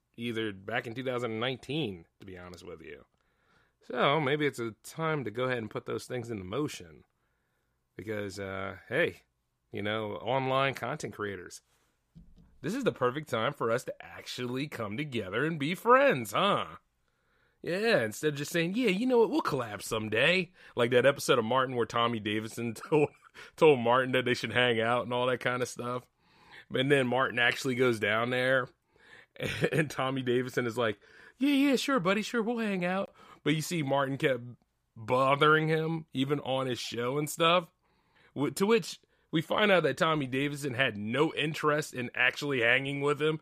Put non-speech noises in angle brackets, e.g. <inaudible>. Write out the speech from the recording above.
either back in twenty nineteen, to be honest with you. So maybe it's a time to go ahead and put those things into motion. Because uh hey, you know, online content creators, this is the perfect time for us to actually come together and be friends, huh? Yeah, instead of just saying, Yeah, you know what, we'll collapse someday. Like that episode of Martin where Tommy Davidson told, <laughs> told Martin that they should hang out and all that kind of stuff. And then Martin actually goes down there, and, and Tommy Davidson is like, Yeah, yeah, sure, buddy, sure, we'll hang out. But you see, Martin kept bothering him, even on his show and stuff. To which we find out that Tommy Davidson had no interest in actually hanging with him.